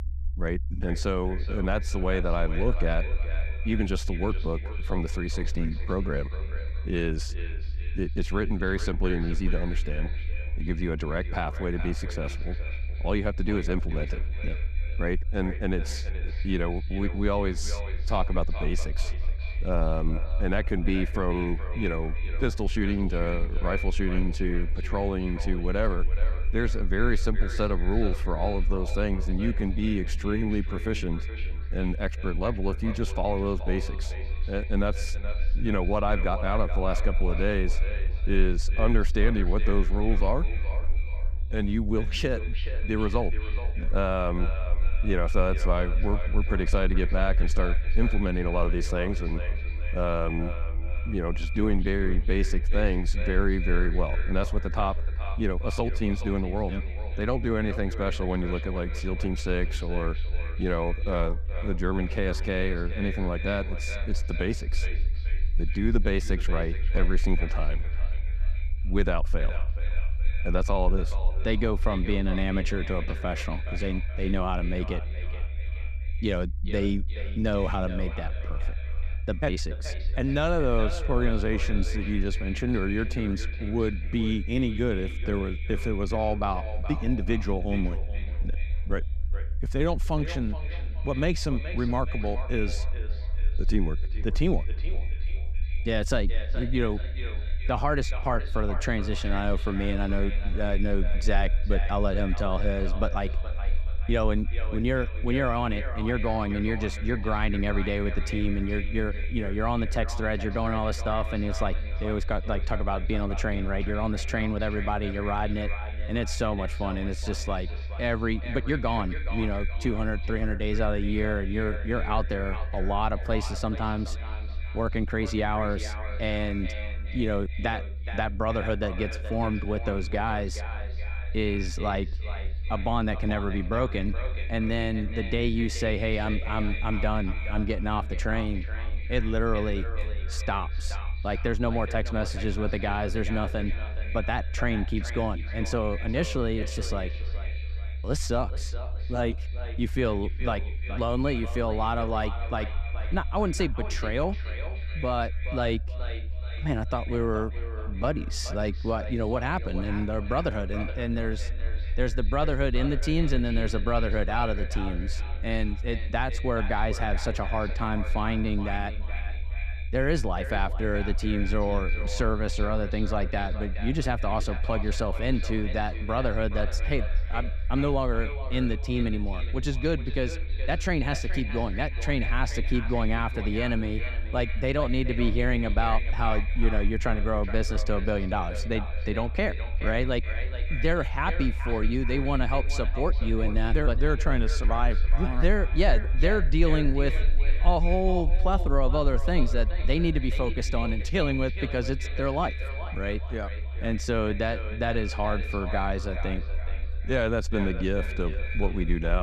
Right. And so, and that's the way that I look at even just the workbook from the 360 program is it, it's written very simply and easy to understand, it gives you a direct pathway to be successful. All you have to do is implement it. Yep. Right. And, and it's, you know, we, we always talk about the basics, um, and that can be from, you know, pistol shooting to rifle shooting, to patrolling, to whatever there's a very simple set of rules for all of those things and you can be extremely proficient and expert level if you just follow those basics and, and that's you know what i've got out of the last couple of days is understanding what those rules are and you will get the result yeah. um you know so that's why we're we're pretty excited to get back and start implementing a lot of these things and um you know just doing very basic things very very well and that's what the top you know assault teams do in the world. Yep. They don't do anything special when you look at like SEAL Team Six or you know uh, the German KSK or anything like that. It's it's the basics. They do the basics right every single time, without fail, and that's all it is. They go from being an amateur to a professional because they they know how to make it. You know they know how to make that perfect. The and, basics. And none of those organizations that you just mentioned or your teams would be any good if there was, if it was all about the individual only. Right. If they don't function, what makes them remarkable is the teamwork, the teamwork. Yeah. It's like, you know, the hardest part for the transition I know for me, and I know, I know Zach, but I'll let him tell his, but like, you know, and, when you're, when you're on it and you're going and you're just, you're grinding every day with the team and you're, you're, you know, you're on the text threads you're doing all this stuff. And it's like, they always got like, talk about being on the train, right? You're on this train with everybody and you're riding it and it's so much fun. And it's just like every, but you're gone, you know, 200, 300 days out of the year. And you're, you're out there a lot of places sometimes working crazy hours. And you know, that, that brotherhood that gets formed with those guys is like a bond that can never be broken. And then the day you say, Hey, I'm I'm I'm done. I'm getting off the train, it literally stops. Like there's no more text messages with the guys, there's nothing, but that train keeps going. And so initially it's just like, well, this sucks. Like you feel like lonely. You feel a lot of like like not I wouldn't say betrayal, but like, man, I thought we were buddies. Like what, you know, what happened and their brotherhood and and there's there's the brotherhood in the teams, and then there's a brotherhood out of the teams, and it, that's where guys have such a hard time finding that there is life after the teams or service or other things like that. But you just have to also plug yourself into that brotherhood. That's hey, I'm I'm no longer in the team anymore, which is good because that train has to keep going. That train has to keep going after the enemy. Like they don't need to be hearing about how you know you're trying to grow a business to a billion dollars. So they they don't care, right? Like. They're happy for you. They want to help support you in that. they're, but they're trying to survive.'re they're, yeah, they're dealing with a whole plethora of other things that they need to be focused on and dealing with because it's their life, right? Yeah. And so that that is hard for guys, I think. Yeah, that's been the gift of what we do